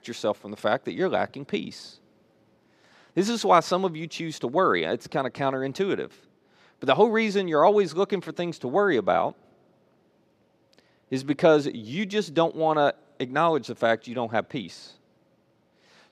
yourself from the fact that you're lacking peace. This is why some of you choose to worry, it's kind of counterintuitive. But the whole reason you're always looking for things to worry about is because you just don't want to acknowledge the fact you don't have peace.